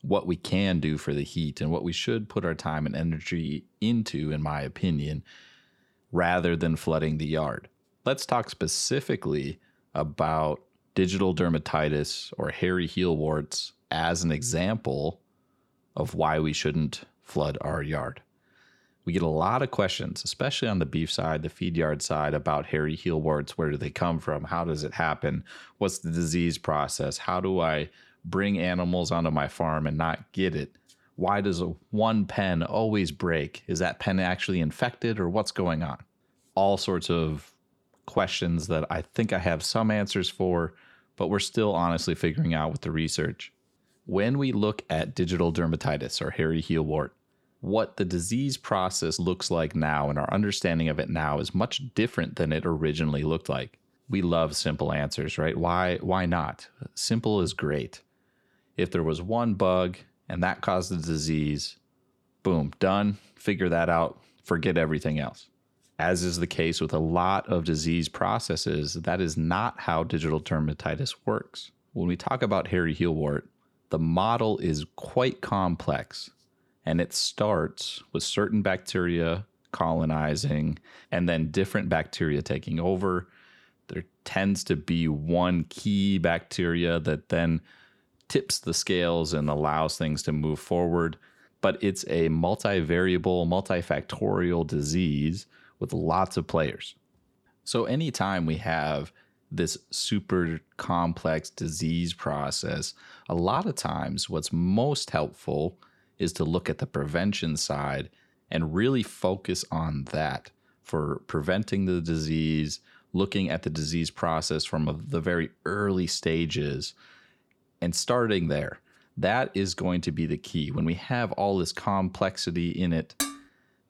what we can do for the heat and what we should put our time and energy into, in my opinion. Rather than flooding the yard, let's talk specifically about digital dermatitis or hairy heel warts as an example of why we shouldn't flood our yard. We get a lot of questions, especially on the beef side, the feed yard side, about hairy heel warts. Where do they come from? How does it happen? What's the disease process? How do I bring animals onto my farm and not get it? Why does a one pen always break? Is that pen actually infected or what's going on? All sorts of questions that I think I have some answers for, but we're still honestly figuring out with the research. When we look at digital dermatitis or hairy heel wart, what the disease process looks like now and our understanding of it now is much different than it originally looked like. We love simple answers, right? why, why not? Simple is great. If there was one bug and that caused the disease. Boom, done. Figure that out. Forget everything else. As is the case with a lot of disease processes, that is not how digital dermatitis works. When we talk about hairy heel the model is quite complex, and it starts with certain bacteria colonizing, and then different bacteria taking over. There tends to be one key bacteria that then. Tips the scales and allows things to move forward, but it's a multivariable, multifactorial disease with lots of players. So, anytime we have this super complex disease process, a lot of times what's most helpful is to look at the prevention side and really focus on that for preventing the disease, looking at the disease process from the very early stages. And starting there, that is going to be the key. When we have all this complexity in it,